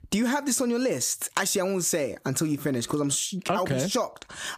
Do you have this on your list? Actually, I won't say it until you finish because I'm. will sh- okay. be shocked.